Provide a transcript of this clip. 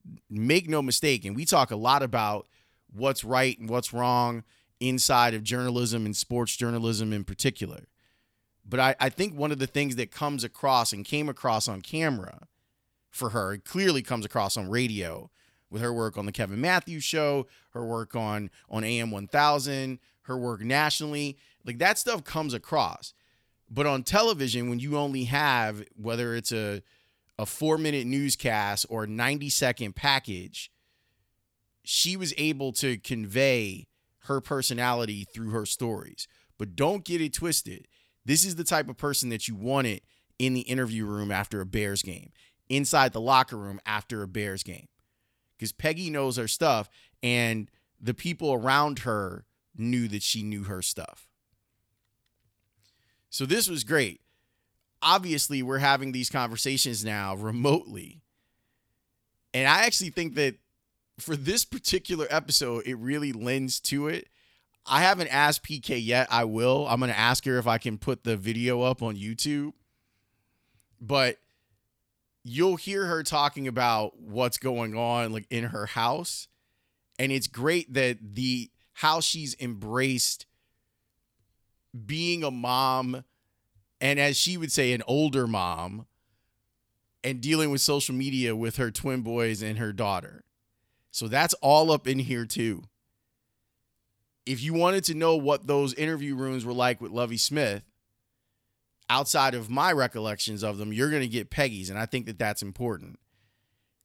make no mistake. And we talk a lot about what's right and what's wrong inside of journalism and sports journalism in particular. But I, I think one of the things that comes across and came across on camera for her, it clearly comes across on radio with her work on the Kevin Matthews show, her work on, on AM 1000, her work nationally. Like that stuff comes across. But on television, when you only have, whether it's a, a four minute newscast or a 90 second package, she was able to convey her personality through her stories. But don't get it twisted. This is the type of person that you wanted in the interview room after a Bears game, inside the locker room after a Bears game. Because Peggy knows her stuff, and the people around her knew that she knew her stuff. So this was great. Obviously we're having these conversations now remotely. And I actually think that for this particular episode it really lends to it. I haven't asked PK yet, I will. I'm going to ask her if I can put the video up on YouTube. But you'll hear her talking about what's going on like in her house and it's great that the how she's embraced being a mom and as she would say an older mom and dealing with social media with her twin boys and her daughter. So that's all up in here too. If you wanted to know what those interview rooms were like with Lovey Smith outside of my recollections of them, you're going to get Peggy's and I think that that's important.